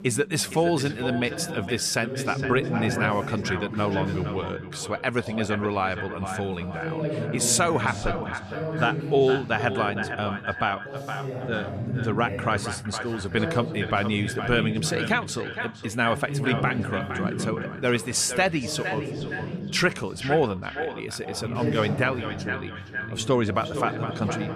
is that this falls into the midst of this sense that Britain is now a country that no longer works, where everything is unreliable and falling down. It so happens that all the headlines um, about the the rat crisis in schools have been accompanied by news that Birmingham City Council is now effectively bankrupt. Right, so there is this steady sort of trickle. it's more than that really. It's, it's an ongoing deluge really of stories about the fact that the country